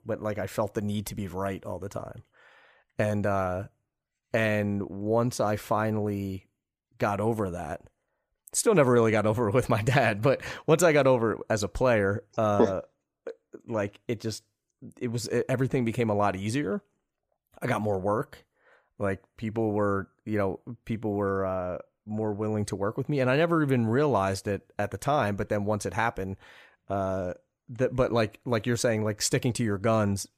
but like I felt the need to be right all the time and uh and once I finally got over that still never really got over it with my dad but once I got over it as a player uh like it just it was it, everything became a lot easier i got more work like people were you know people were uh more willing to work with me and i never even realized it at the time but then once it happened uh that but like like you're saying like sticking to your guns